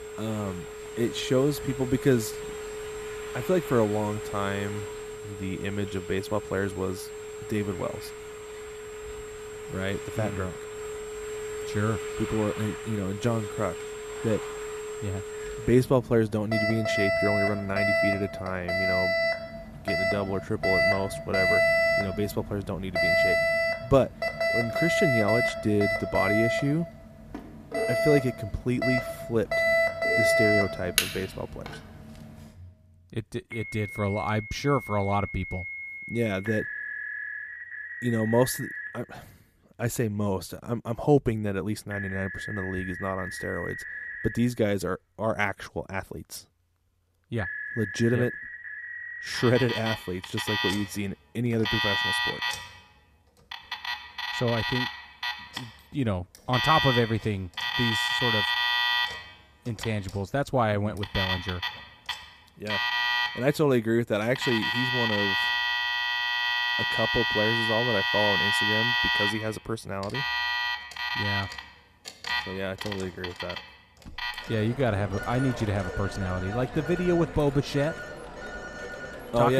um, it shows people because he, I feel like for a long time. The image of baseball players was David Wells, right? The fat mm. drunk. Sure, people were and, you know, and John Cruck. That, yeah, baseball players don't need to be in shape. You're only running ninety feet at a time. You know, getting a double or triple at most, whatever. You know, baseball players don't need to be in shape. But when Christian Yelich did the body issue, I feel like it completely flipped the stereotype of baseball players. It d- it did for a lot I'm sure for a lot of people. Yeah, that you know, most of the, I I say most. I'm I'm hoping that at least ninety nine percent of the league is not on steroids. But these guys are, are actual athletes. Yeah. Legitimate, yep. shredded athletes, just like what you'd see in any other professional sport. So I think you know, on top of everything, these sort of intangibles, that's why I went with Bellinger. Yeah. And I totally agree with that. I actually, he's one of a couple players, is all that I follow on Instagram because he has a personality. Yeah. So, yeah, I totally agree with that. Yeah, you gotta have a. I need you to have a personality, like the video with Bo Bichette talking oh,